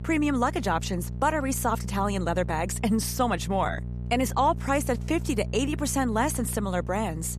premium luggage options, buttery, soft Italian leather bags, and so much more. And is all priced at 50 to 80% less than similar brands.